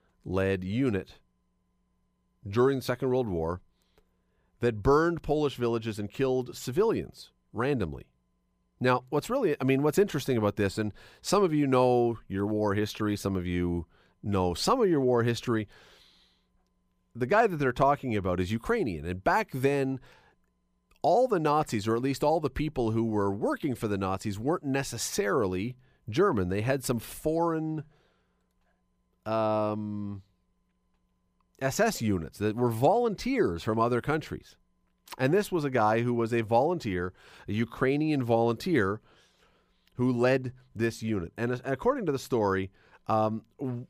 led unit during the Second World War that burned Polish villages and killed civilians randomly. Now, what's really I mean, what's interesting about this and some of you know your war history, some of you know some of your war history. The guy that they're talking about is Ukrainian and back then all the Nazis or at least all the people who were working for the Nazis weren't necessarily German. They had some foreign um SS units that were volunteers from other countries. And this was a guy who was a volunteer, a Ukrainian volunteer, who led this unit. And according to the story, um,